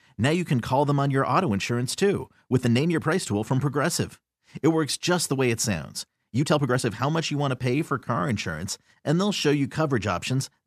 Now you can call them on your auto insurance too with the Name Your Price tool from Progressive. It works just the way it sounds. You tell Progressive how much you want to pay for car insurance, and they'll show you coverage options